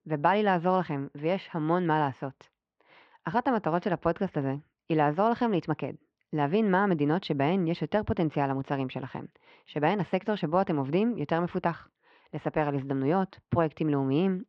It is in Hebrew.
ובא לי לעזור לכם, ויש המון מה לעשות. אחת המטרות של הפודקאסט הזה, היא לעזור לכם להתמקד. להבין מה המדינות שבהן יש יותר פוטנציאל למוצרים שלכם, שבהן הסקטור שבו אתם עובדים יותר מפותח. לספר על הזדמנויות, פרויקטים לאומיים,